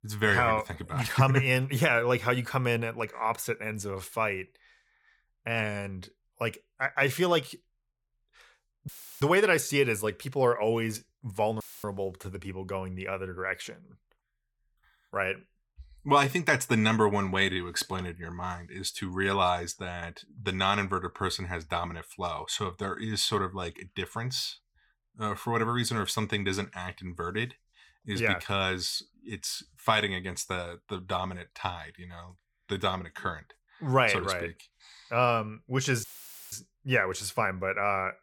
it's very how hard to think about. Come in, yeah, like how you come in at like opposite ends of a fight, and like I, I feel like the way that I see it is like people are always vulnerable to the people going the other direction, right? Well, I think that's the number one way to explain it in your mind is to realize that the non-inverted person has dominant flow. So if there is sort of like a difference uh, for whatever reason, or if something doesn't act inverted is yeah. because it's fighting against the, the dominant tide you know the dominant current right so to right. speak um, which is yeah which is fine but uh,